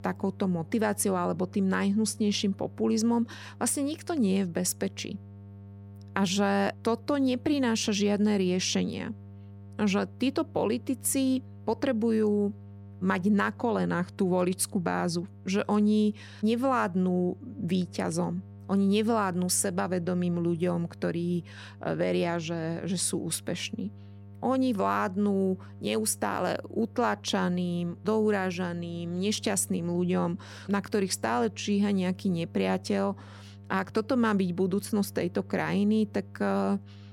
takouto motiváciou alebo tým najhnusnejším populizmom, vlastne nikto nie je v bezpečí. A že toto neprináša žiadne riešenie. Že títo politici potrebujú mať na kolenách tú voličskú bázu. Že oni nevládnu výťazom. Oni nevládnu sebavedomým ľuďom, ktorí veria, že, že sú úspešní. Oni vládnu neustále utlačaným, douražaným, nešťastným ľuďom, na ktorých stále číha nejaký nepriateľ. A ak toto má byť budúcnosť tejto krajiny, tak